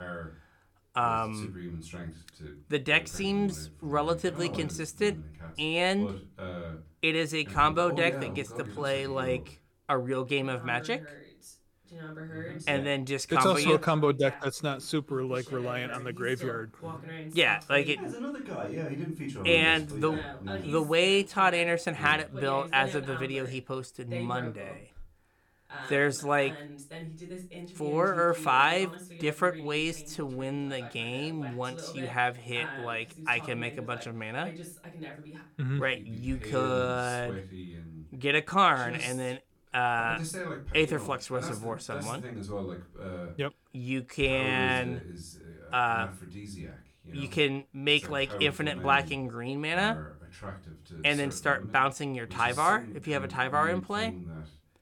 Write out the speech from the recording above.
Um The deck seems relatively consistent and it is a combo deck that gets to play like a real game of magic. And then just you. Combo- it's also a combo deck that's not super like reliant on the graveyard. Yeah, like it and the the way Todd Anderson had it built as of the video he posted Monday, there's like four or five different ways to win the game once you have hit like I can make a bunch of mana. Mm-hmm. Right. You could get a Karn and then uh, Aetherflux reservoir someone yep. you can uh you can make like infinite black and green mana and then start bouncing your tyvar if you have a tyvar in play